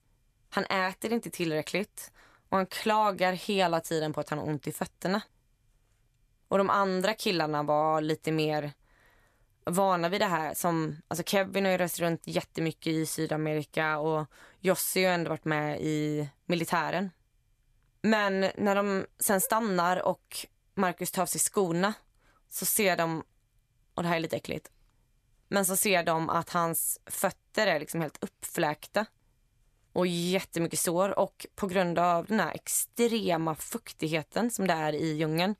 Han äter inte tillräckligt och han klagar hela tiden på att han har ont i fötterna. Och De andra killarna var lite mer vana vid det här. Som, alltså Kevin har rest runt jättemycket i Sydamerika och Jossi har varit med i militären. Men när de sen stannar och Marcus tar av sig skorna, så ser de... Och det här är lite äckligt- och här lite men så ser de att hans fötter är liksom helt uppfläkta och jättemycket sår. Och på grund av den här extrema fuktigheten som det är i djungeln